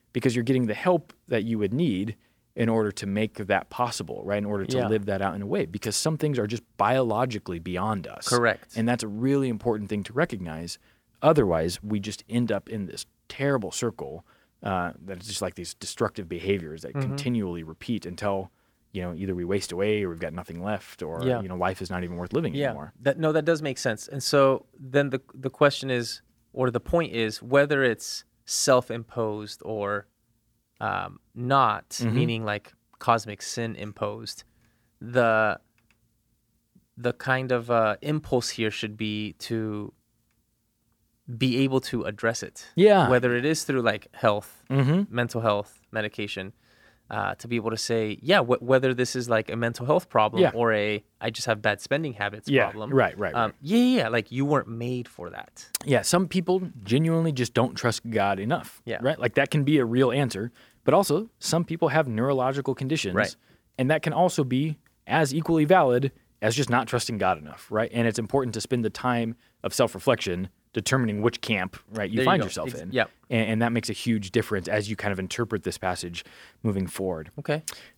because you're getting the help that you would need in order to make that possible, right in order to yeah. live that out in a way because some things are just biologically beyond us correct. and that's a really important thing to recognize. otherwise we just end up in this terrible circle uh, that's just like these destructive behaviors that mm-hmm. continually repeat until, you know, either we waste away, or we've got nothing left, or yeah. you know, life is not even worth living yeah. anymore. Yeah, that, no, that does make sense. And so then the, the question is, or the point is, whether it's self imposed or um, not, mm-hmm. meaning like cosmic sin imposed, the the kind of uh, impulse here should be to be able to address it. Yeah, whether it is through like health, mm-hmm. mental health, medication. Uh, to be able to say, yeah, wh- whether this is like a mental health problem yeah. or a I just have bad spending habits yeah, problem, right, right, um, right, yeah, yeah, like you weren't made for that. Yeah, some people genuinely just don't trust God enough, Yeah. right? Like that can be a real answer, but also some people have neurological conditions, right. and that can also be as equally valid as just not trusting God enough, right? And it's important to spend the time of self reflection. Determining which camp, right, you, you find go. yourself Ex- in, yep. and, and that makes a huge difference as you kind of interpret this passage moving forward. Okay. Uh,